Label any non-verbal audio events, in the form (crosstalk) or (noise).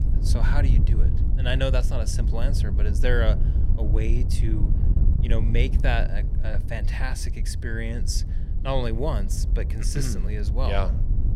So, how do you do it? And I know that's not a simple answer, but is there a, a way to you know, make that a, a fantastic experience, not only once, but consistently (clears throat) as well? Yeah.